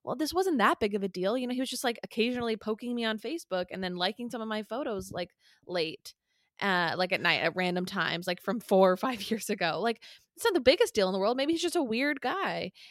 well, this wasn't that big of a deal, you know? He was just like occasionally poking me on Facebook and then liking some of my photos like late. Uh, like at night at random times like from four or five years ago like it's not the biggest deal in the world maybe he's just a weird guy